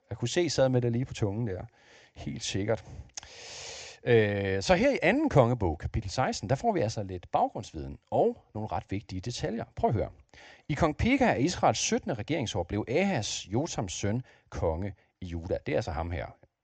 Jeg kunne se, at I sad med det lige på tungen der. Helt sikkert. Så her i anden kongebog, kapitel 16, der får vi altså lidt baggrundsviden og nogle ret vigtige detaljer. Prøv at høre. I kong Pika af Israels 17. regeringsår blev Ahas Jotams søn konge i Juda. Det er altså ham her,